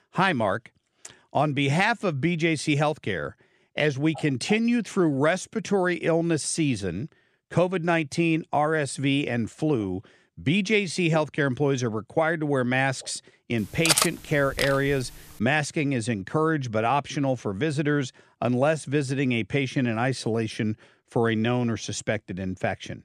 Hi, Mark. On behalf of BJC Healthcare, as we continue through respiratory illness season, COVID 19, RSV, and flu, BJC healthcare employees are required to wear masks in patient care areas. Masking is encouraged but optional for visitors unless visiting a patient in isolation for a known or suspected infection.